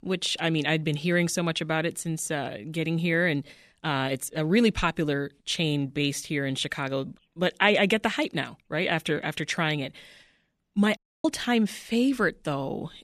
which, I mean, I've been hearing so much about it since uh, getting here. And uh, it's a really popular chain based here in Chicago. But I, I get the hype now, right, after after trying it. My all time favorite, though,